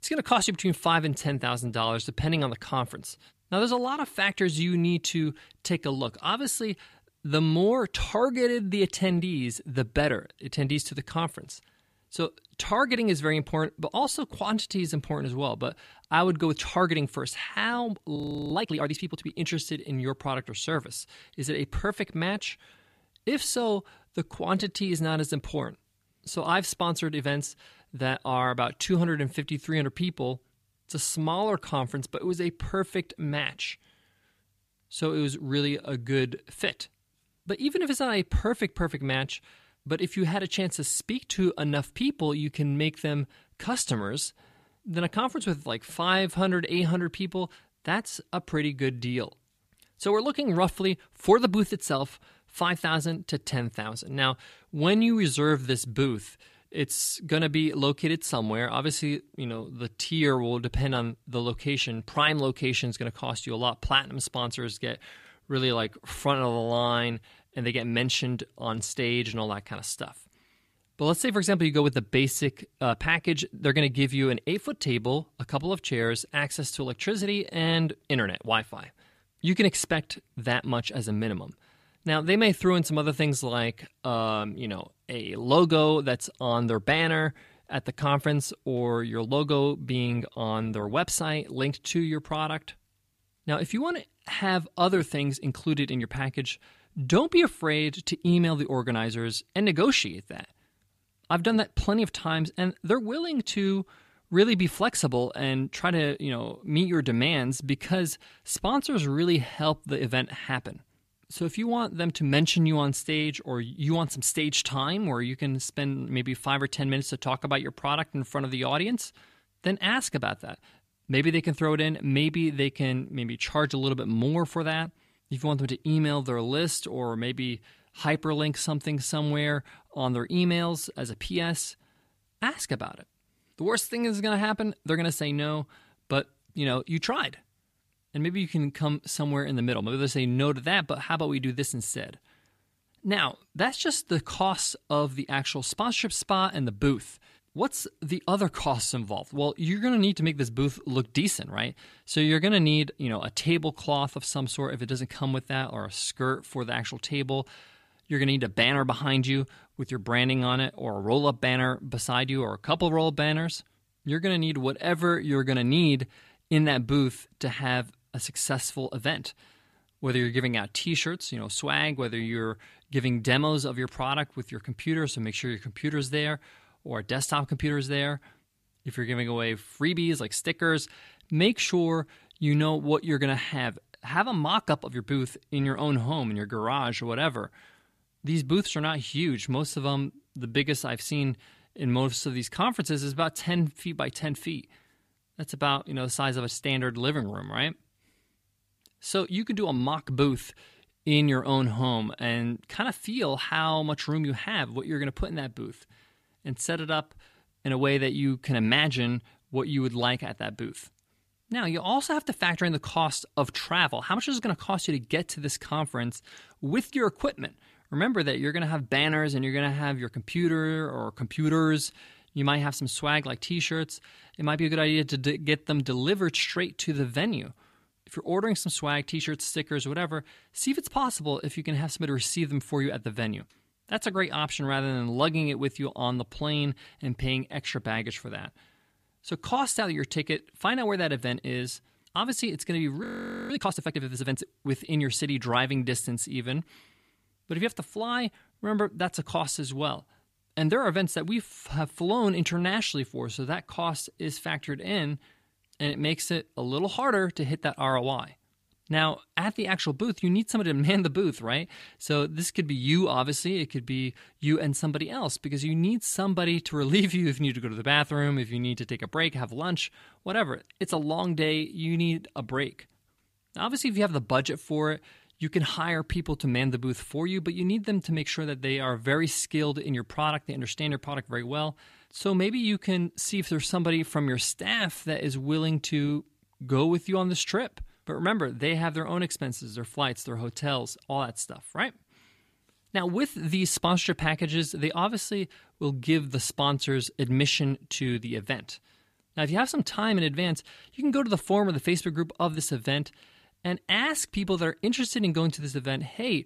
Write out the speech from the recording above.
going to cost you between five dollars and $10000 depending on the conference now there's a lot of factors you need to take a look obviously the more targeted the attendees, the better attendees to the conference. So targeting is very important, but also quantity is important as well, but I would go with targeting first. How likely are these people to be interested in your product or service? Is it a perfect match? If so, the quantity is not as important. So I've sponsored events that are about 25,300 people. It's a smaller conference, but it was a perfect match. So it was really a good fit. But even if it's not a perfect, perfect match, but if you had a chance to speak to enough people, you can make them customers, then a conference with like 500, 800 people, that's a pretty good deal. So we're looking roughly for the booth itself, 5,000 to 10,000. Now, when you reserve this booth, it's going to be located somewhere. Obviously, you know, the tier will depend on the location. Prime location is going to cost you a lot, platinum sponsors get really like front of the line and they get mentioned on stage and all that kind of stuff but let's say for example you go with the basic uh, package they're going to give you an eight foot table a couple of chairs access to electricity and internet wi-fi you can expect that much as a minimum now they may throw in some other things like um, you know a logo that's on their banner at the conference or your logo being on their website linked to your product now if you want to have other things included in your package, don't be afraid to email the organizers and negotiate that. I've done that plenty of times and they're willing to really be flexible and try to, you know, meet your demands because sponsors really help the event happen. So if you want them to mention you on stage or you want some stage time where you can spend maybe 5 or 10 minutes to talk about your product in front of the audience, then ask about that maybe they can throw it in maybe they can maybe charge a little bit more for that if you want them to email their list or maybe hyperlink something somewhere on their emails as a ps ask about it the worst thing is going to happen they're going to say no but you know you tried and maybe you can come somewhere in the middle maybe they'll say no to that but how about we do this instead now that's just the cost of the actual sponsorship spot and the booth What's the other costs involved? Well, you're gonna to need to make this booth look decent, right? So you're gonna need, you know, a tablecloth of some sort if it doesn't come with that, or a skirt for the actual table. You're gonna need a banner behind you with your branding on it, or a roll up banner beside you, or a couple of roll-up banners. You're gonna need whatever you're gonna need in that booth to have a successful event. Whether you're giving out t-shirts, you know, swag, whether you're giving demos of your product with your computer, so make sure your computer's there or desktop computers there if you're giving away freebies like stickers make sure you know what you're going to have have a mock-up of your booth in your own home in your garage or whatever these booths are not huge most of them the biggest i've seen in most of these conferences is about 10 feet by 10 feet that's about you know the size of a standard living room right so you can do a mock booth in your own home and kind of feel how much room you have what you're going to put in that booth and set it up in a way that you can imagine what you would like at that booth. Now, you also have to factor in the cost of travel. How much is it gonna cost you to get to this conference with your equipment? Remember that you're gonna have banners and you're gonna have your computer or computers. You might have some swag like t shirts. It might be a good idea to d- get them delivered straight to the venue. If you're ordering some swag, t shirts, stickers, whatever, see if it's possible if you can have somebody receive them for you at the venue. That's a great option rather than lugging it with you on the plane and paying extra baggage for that. So, cost out your ticket, find out where that event is. Obviously, it's going to be really cost effective if this event's within your city driving distance, even. But if you have to fly, remember that's a cost as well. And there are events that we have flown internationally for, so that cost is factored in and it makes it a little harder to hit that ROI. Now, at the actual booth, you need somebody to man the booth, right? So, this could be you, obviously. It could be you and somebody else because you need somebody to relieve you if you need to go to the bathroom, if you need to take a break, have lunch, whatever. It's a long day. You need a break. Now, obviously, if you have the budget for it, you can hire people to man the booth for you, but you need them to make sure that they are very skilled in your product, they understand your product very well. So, maybe you can see if there's somebody from your staff that is willing to go with you on this trip but remember they have their own expenses their flights their hotels all that stuff right now with these sponsor packages they obviously will give the sponsors admission to the event now if you have some time in advance you can go to the forum or the facebook group of this event and ask people that are interested in going to this event hey